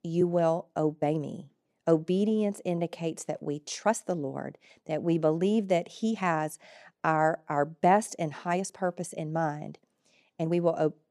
you will obey me Obedience indicates that we trust the Lord, that we believe that He has our, our best and highest purpose in mind, and we will,